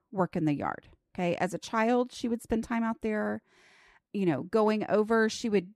work in the yard. Okay? As a child, she would spend time out there, you know, going over, she would